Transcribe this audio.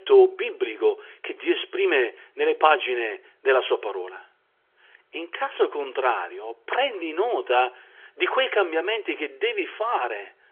biblico che Dio esprime nelle pagine della sua parola. In caso contrario, prendi nota di quei cambiamenti che devi fare